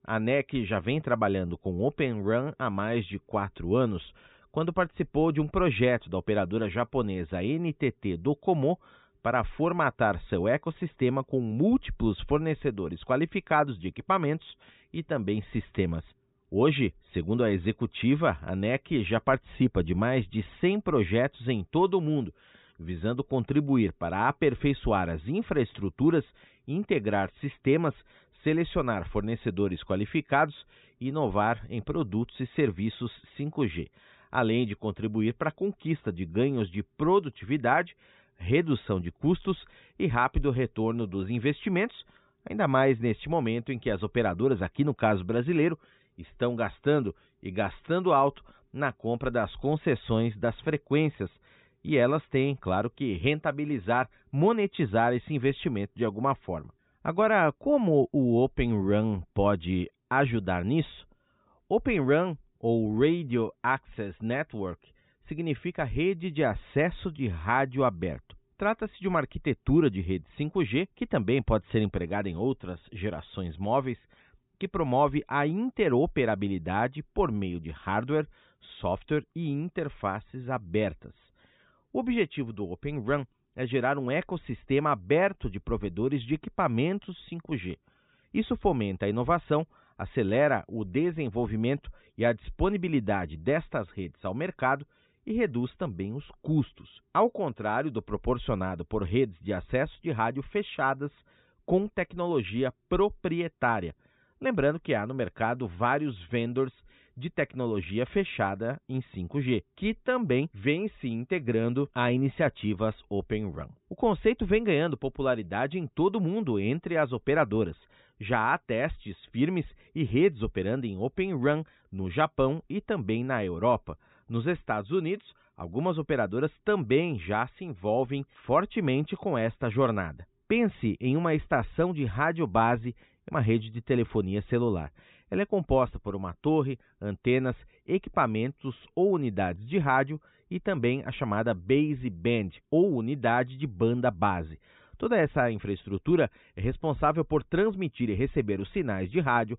a NEC já vem trabalhando com Open RAN há mais de quatro anos, quando participou de um projeto da operadora japonesa NTT Docomo para formatar seu ecossistema com múltiplos fornecedores qualificados de equipamentos e também sistemas. Hoje, segundo a executiva, a NEC já participa de mais de 100 projetos em todo o mundo, visando contribuir para aperfeiçoar as infraestruturas, integrar sistemas, selecionar fornecedores qualificados e inovar em produtos e serviços 5G, além de contribuir para a conquista de ganhos de produtividade. Redução de custos e rápido retorno dos investimentos, ainda mais neste momento em que as operadoras, aqui no caso brasileiro, estão gastando e gastando alto na compra das concessões das frequências. E elas têm, claro, que rentabilizar, monetizar esse investimento de alguma forma. Agora, como o Open Run pode ajudar nisso? Open Run ou Radio Access Network significa rede de acesso de rádio aberto. Trata-se de uma arquitetura de rede 5G que também pode ser empregada em outras gerações móveis, que promove a interoperabilidade por meio de hardware, software e interfaces abertas. O objetivo do Open Run é gerar um ecossistema aberto de provedores de equipamentos 5G. Isso fomenta a inovação, acelera o desenvolvimento e a disponibilidade destas redes ao mercado. E reduz também os custos, ao contrário do proporcionado por redes de acesso de rádio fechadas com tecnologia proprietária. Lembrando que há no mercado vários vendors de tecnologia fechada em 5G, que também vem se integrando a iniciativas Open Run. O conceito vem ganhando popularidade em todo o mundo entre as operadoras. Já há testes firmes e redes operando em Open Run no Japão e também na Europa. Nos Estados Unidos, algumas operadoras também já se envolvem fortemente com esta jornada. Pense em uma estação de rádio base e uma rede de telefonia celular. Ela é composta por uma torre, antenas, equipamentos ou unidades de rádio e também a chamada baseband ou unidade de banda base. Toda essa infraestrutura é responsável por transmitir e receber os sinais de rádio,